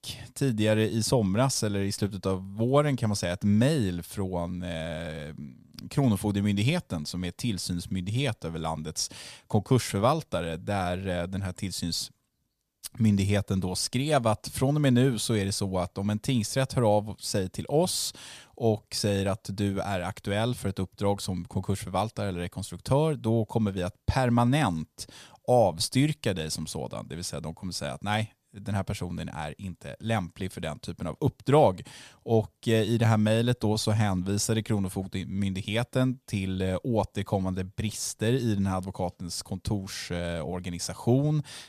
tidigare i somras eller i slutet av våren kan man säga, ett mejl från Kronofogdemyndigheten som är tillsynsmyndighet över landets konkursförvaltare där den här tillsyns myndigheten då skrev att från och med nu så är det så att om en tingsrätt hör av sig till oss och säger att du är aktuell för ett uppdrag som konkursförvaltare eller rekonstruktör, då kommer vi att permanent avstyrka dig som sådan. Det vill säga de kommer säga att nej, den här personen är inte lämplig för den typen av uppdrag. Och i det här mejlet då så hänvisade Kronofogdemyndigheten till återkommande brister i den här advokatens kontorsorganisation.